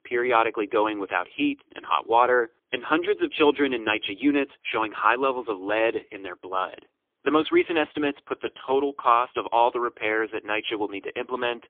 periodically going without heat and hot water, and hundreds of children in NYCHA units showing high levels of lead in their blood. The most recent estimates put the total cost of all the repairs that NYCHA will need to implement.